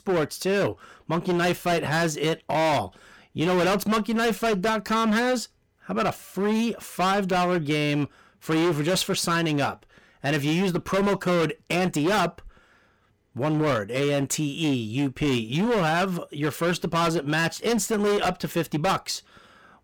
too. Monkeyknifefight has it all. You know what else monkeyknifefight.com has? How about a free $5 game? For you, for just for signing up. And if you use the promo code ANTEUP, one word, A-N-T-E-U-P, you will have your first deposit matched instantly up to 50 bucks.